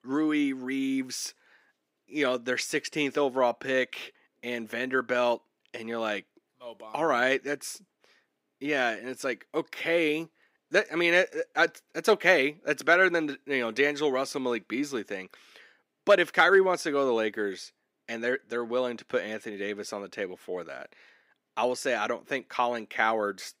Rui Reeves, you know, their sixteenth overall pick and Vanderbilt, and you're like, oh, all right, that's yeah, and it's like okay. I mean, that's it, it, okay. That's better than you know, D'Angelo Russell, Malik Beasley thing. But if Kyrie wants to go to the Lakers and they're they're willing to put Anthony Davis on the table for that, I will say I don't think Colin Coward's